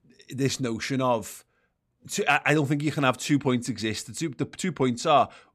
this notion of to, I don't think you can have two points exist. The two the two points are